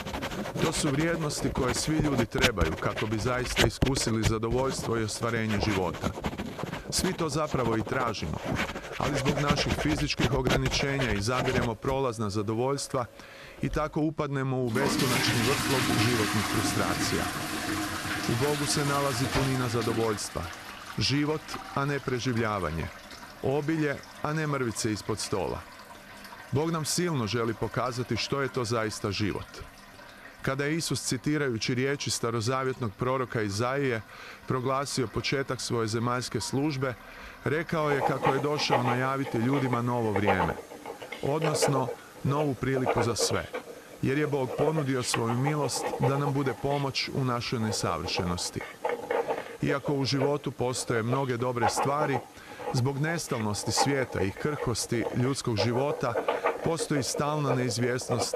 To su vrijednosti koje svi ljudi trebaju kako bi zaista iskusili zadovoljstvo i ostvarenje života. Svi to zapravo i tražimo, ali zbog naših fizičkih ograničenja izabiremo prolazna zadovoljstva i tako upadnemo u beskonačni vrtlog životnih frustracija. U Bogu se nalazi punina zadovoljstva, život, a ne preživljavanje, obilje, a ne mrvice ispod stola. Bog nam silno želi pokazati što je to zaista život kada je Isus citirajući riječi starozavjetnog proroka Izaije proglasio početak svoje zemaljske službe, rekao je kako je došao najaviti ljudima novo vrijeme, odnosno novu priliku za sve, jer je Bog ponudio svoju milost da nam bude pomoć u našoj nesavršenosti. Iako u životu postoje mnoge dobre stvari, zbog nestalnosti svijeta i krhosti ljudskog života postoji stalna neizvjesnost